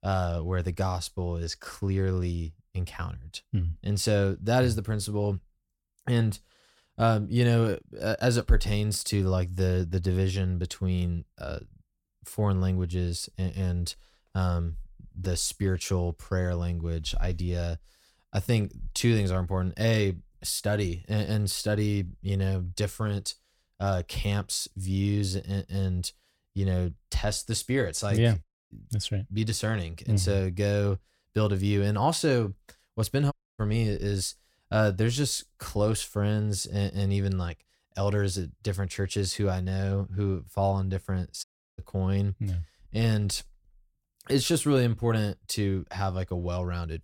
where the gospel is clearly encountered mm. and so that is the principle and um you know as it pertains to like the the division between uh foreign languages and, and um the spiritual prayer language idea i think two things are important a study and, and study you know different uh camps views and, and you know test the spirits like yeah that's right be discerning mm-hmm. and so go build a view and also what's been helpful for me is uh there's just close friends and, and even like elders at different churches who i know who fall on different sides the coin yeah. and it's just really important to have like a well-rounded